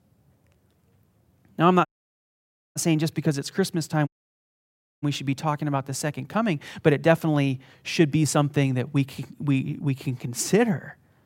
Now, I'm not saying just because it's Christmas time we should be talking about the second coming, but it definitely should be something that we can, we, we can consider.